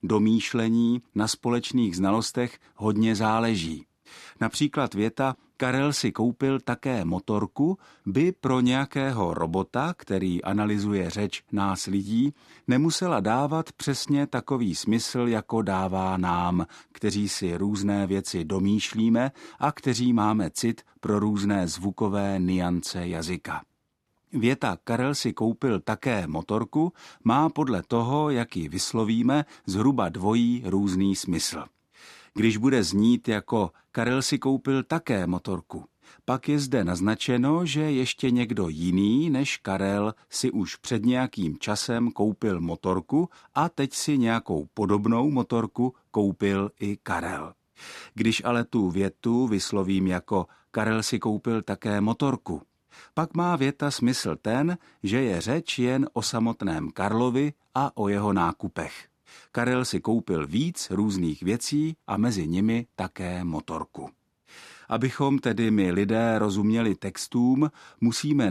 domýšlení, na společných znalostech hodně záleží. Například věta Karel si koupil také motorku, by pro nějakého robota, který analyzuje řeč nás lidí, nemusela dávat přesně takový smysl, jako dává nám, kteří si různé věci domýšlíme a kteří máme cit pro různé zvukové niance jazyka. Věta Karel si koupil také motorku má podle toho, jak ji vyslovíme, zhruba dvojí různý smysl. Když bude znít jako Karel si koupil také motorku, pak je zde naznačeno, že ještě někdo jiný než Karel si už před nějakým časem koupil motorku a teď si nějakou podobnou motorku koupil i Karel. Když ale tu větu vyslovím jako Karel si koupil také motorku, pak má věta smysl ten, že je řeč jen o samotném Karlovi a o jeho nákupech. Karel si koupil víc různých věcí, a mezi nimi také motorku. Abychom tedy my lidé rozuměli textům, musíme